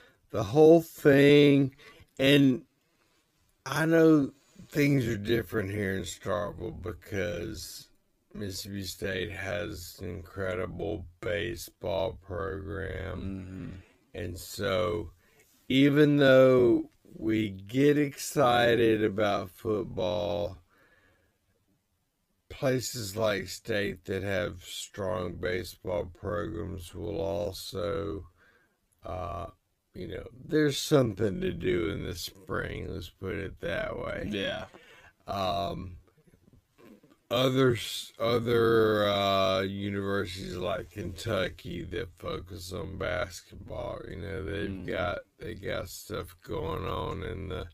the whole thing, and I know things are different here in Starkville because. Mississippi State has an incredible baseball program. Mm-hmm. And so, even though we get excited about football, places like state that have strong baseball programs will also, uh, you know, there's something to do in the spring. Let's put it that way. Yeah. Um, other other uh, universities like Kentucky that focus on basketball, you know, they've mm-hmm. got they've got stuff going on in the,